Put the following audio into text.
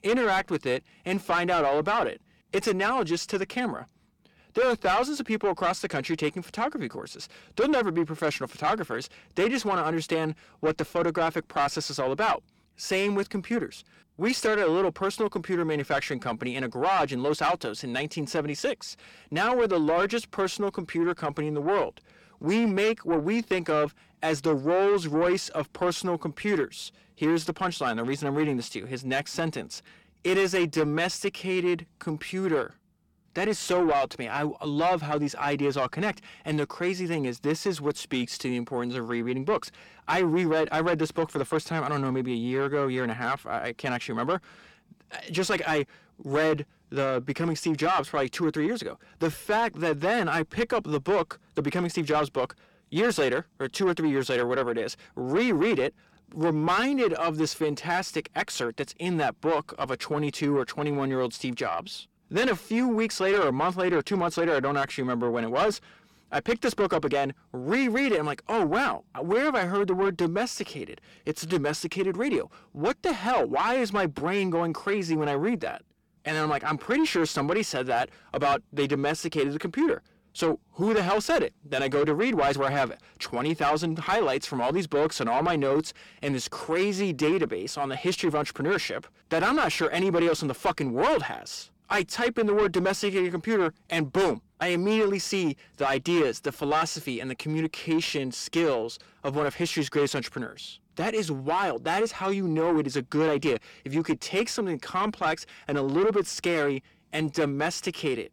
interact with it, and find out all about it. It's analogous to the camera. There are thousands of people across the country taking photography courses. They'll never be professional photographers. They just want to understand what the photographic process is all about. Same with computers. We started a little personal computer manufacturing company in a garage in Los Altos in 1976. Now we're the largest personal computer company in the world. We make what we think of as the Rolls Royce of personal computers. Here's the punchline the reason I'm reading this to you his next sentence it is a domesticated computer. That is so wild to me. I love how these ideas all connect. And the crazy thing is, this is what speaks to the importance of rereading books. I reread, I read this book for the first time, I don't know, maybe a year ago, year and a half. I can't actually remember. Just like I read the Becoming Steve Jobs probably two or three years ago. The fact that then I pick up the book, the Becoming Steve Jobs book, years later, or two or three years later, whatever it is, reread it, reminded of this fantastic excerpt that's in that book of a 22 or 21 year old Steve Jobs. Then, a few weeks later, or a month later, or two months later, I don't actually remember when it was, I picked this book up again, reread it. And I'm like, oh, wow, where have I heard the word domesticated? It's a domesticated radio. What the hell? Why is my brain going crazy when I read that? And then I'm like, I'm pretty sure somebody said that about they domesticated the computer. So, who the hell said it? Then I go to ReadWise, where I have 20,000 highlights from all these books and all my notes and this crazy database on the history of entrepreneurship that I'm not sure anybody else in the fucking world has. I type in the word domesticated computer and boom, I immediately see the ideas, the philosophy, and the communication skills of one of history's greatest entrepreneurs. That is wild. That is how you know it is a good idea. If you could take something complex and a little bit scary and domesticate it,